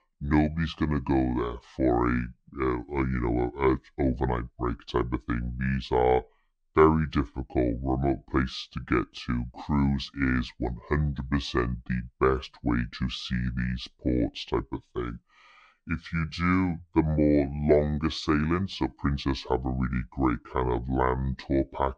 nobody's going to go there for a, a, a you know a, a overnight break type of thing. These are very difficult remote places to get to cruise is 100 percent the best way to see these ports type of thing if you do the more longer sailing so princess have a really great kind of land tour